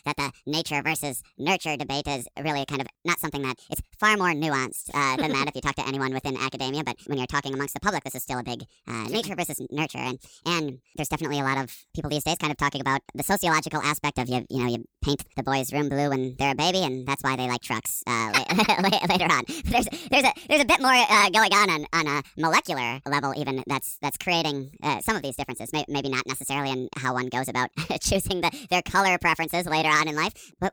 that the nature versus nurture debate is really kind of not something that it's far more nuanced uh, than that if you talk to anyone within academia, but when you're talking amongst the public, this is still a big uh, Certainly. nature versus nurture, and and there's definitely a lot of people these days kind of talking about the sociological aspect of you, you know, you paint the boys' room blue when they're a baby, and that's why they like trucks. Uh, la- la- later on, there's there's a there's a bit more uh, going on on on a molecular level even that's that's creating. Uh some of these differences maybe, maybe not necessarily in how one goes about choosing the their color preferences later on in life, but